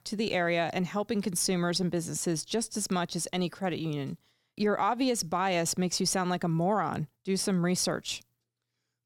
to the area and helping consumers and businesses just as much as any credit union. Your obvious bias makes you sound like a moron. Do some research.